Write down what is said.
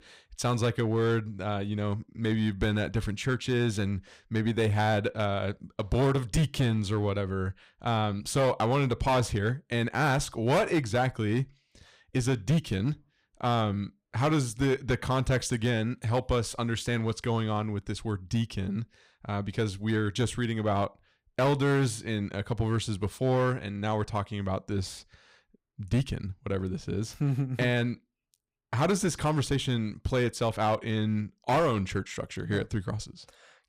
it sounds like a word, uh, you know. Maybe you've been at different churches, and maybe they had uh, a board of deacons or whatever. Um, so, I wanted to pause here and ask, what exactly is a deacon? Um, how does the the context again help us understand what's going on with this word deacon? Uh, because we are just reading about elders in a couple of verses before, and now we're talking about this deacon, whatever this is, and. How does this conversation play itself out in our own church structure here at Three Crosses?